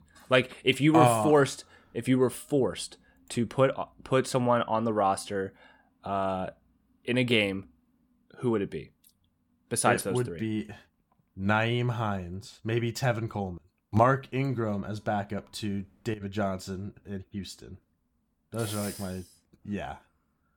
Like if you were uh, forced if you were forced to put put someone on the roster uh, in a game, who would it be? Besides it those would three. It would be Naeem Hines, maybe Tevin Coleman, Mark Ingram as backup to David Johnson in Houston. Those are like my. Yeah.